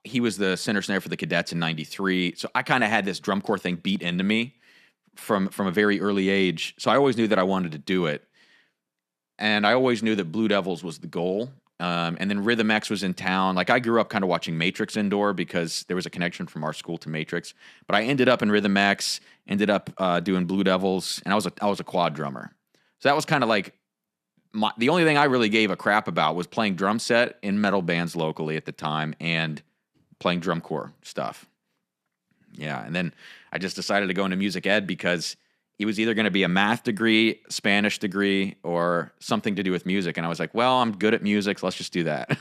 he was the center snare for the cadets in ninety three so I kind of had this drum core thing beat into me from from a very early age, so I always knew that I wanted to do it and I always knew that Blue Devils was the goal um and then Rhythm x was in town like I grew up kind of watching Matrix indoor because there was a connection from our school to Matrix, but I ended up in rhythm x ended up uh doing blue Devils and i was a I was a quad drummer, so that was kind of like my, the only thing I really gave a crap about was playing drum set in metal bands locally at the time and playing drum core stuff yeah and then i just decided to go into music ed because it was either going to be a math degree spanish degree or something to do with music and i was like well i'm good at music so let's just do that